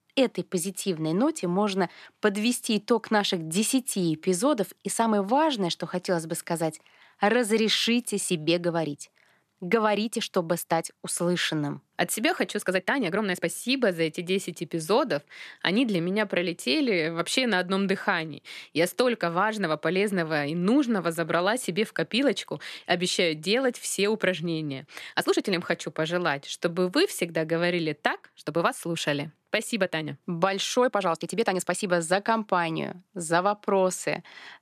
этой позитивной ноте можно подвести итог наших десяти эпизодов. И самое важное, что хотелось бы сказать, разрешите себе говорить. Говорите, чтобы стать услышанным. От себя хочу сказать, Таня, огромное спасибо за эти 10 эпизодов. Они для меня пролетели вообще на одном дыхании. Я столько важного, полезного и нужного забрала себе в копилочку, обещаю делать все упражнения. А слушателям хочу пожелать, чтобы вы всегда говорили так, чтобы вас слушали. Спасибо, Таня. Большое, пожалуйста, и тебе, Таня, спасибо за компанию, за вопросы,